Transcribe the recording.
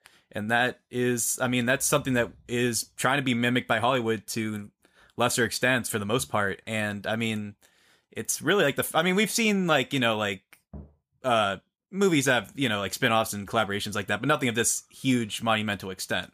and that is—I mean—that's something that is trying to be mimicked by Hollywood to lesser extents for the most part. And I mean, it's really like the—I mean—we've seen like you know like uh, movies that have you know like spin offs and collaborations like that, but nothing of this huge monumental extent.